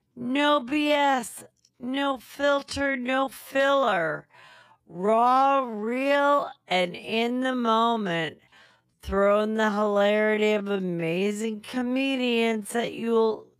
No BS, no filter, no filler. Raw, real, and in the moment. Throw in the hilarity of amazing comedians that you will